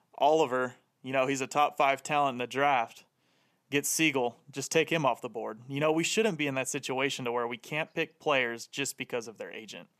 oliver you know he's a top five talent in the draft get siegel just take him off the board you know we shouldn't be in that situation to where we can't pick players just because of their agent